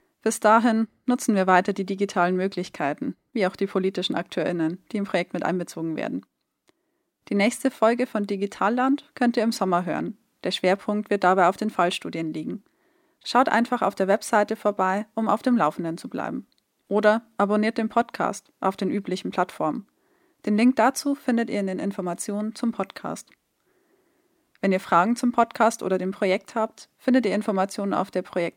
Bis dahin nutzen wir weiter die digitalen Möglichkeiten, wie auch die politischen Akteurinnen, die im Projekt mit einbezogen werden. Die nächste Folge von Digitalland könnt ihr im Sommer hören. Der Schwerpunkt wird dabei auf den Fallstudien liegen. Schaut einfach auf der Webseite vorbei, um auf dem Laufenden zu bleiben. Oder abonniert den Podcast auf den üblichen Plattformen. Den Link dazu findet ihr in den Informationen zum Podcast. Wenn ihr Fragen zum Podcast oder dem Projekt habt, findet ihr Informationen auf der